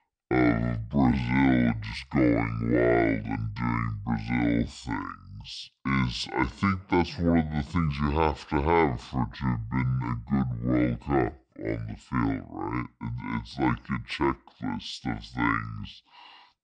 of Brazil just going wild and doing Brazil things is I think that's one of the things you have to have for it to have been a good World Cup on the field, right? It's like a checklist of things